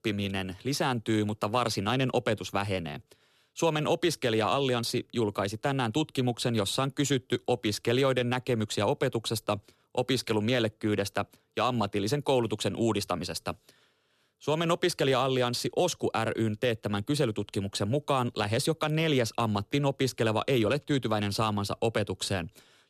lisääntyy, mutta varsinainen opetus vähenee? Suomen opiskelija julkaisi tänään tutkimuksen, jossa on kysytty opiskelijoiden näkemyksiä opetuksesta, opiskelumielekkyydestä ja ammatillisen koulutuksen uudistamisesta. Suomen opiskelija-allianssi OSKU ryn teettämän kyselytutkimuksen mukaan lähes joka neljäs ammattin opiskeleva ei ole tyytyväinen saamansa opetukseen,